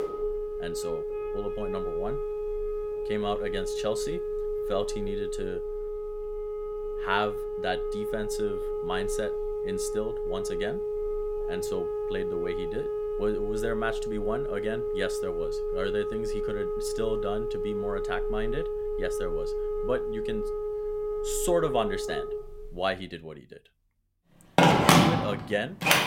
And so, bullet point number one came out against Chelsea, felt he needed to have that defensive mindset instilled once again, and so played the way he did. Was there a match to be won again? Yes, there was. Are there things he could have still done to be more attack minded? Yes, there was. But you can sort of understand why he did what he did. To do it again